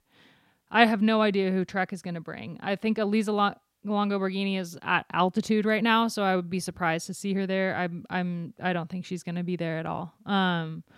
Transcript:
I have no idea who Trek is going to bring. I think Elisa Long- Longo-Borghini is at altitude right now. So I would be surprised to see her there. I'm, I'm I don't think she's going to be there at all. Um,